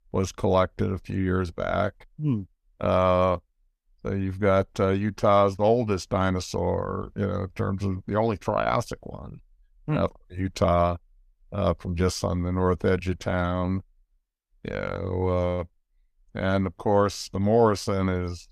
was collected a few years back. Hmm. Uh, You've got uh, Utah's the oldest dinosaur, you know, in terms of the only Triassic one. Mm-hmm. Utah, uh, from just on the north edge of town, you know. Uh, and of course, the Morrison is,